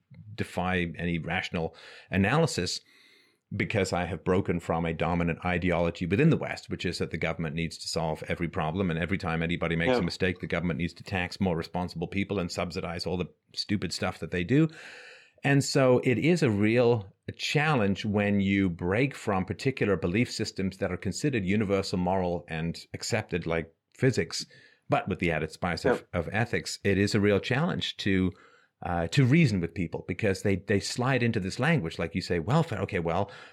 defy any rational analysis. Because I have broken from a dominant ideology within the West, which is that the government needs to solve every problem. And every time anybody makes yeah. a mistake, the government needs to tax more responsible people and subsidize all the stupid stuff that they do. And so it is a real challenge when you break from particular belief systems that are considered universal moral and accepted like physics, but with the added spice yeah. of, of ethics, it is a real challenge to. Uh, to reason with people because they, they slide into this language. Like you say, welfare, okay, well,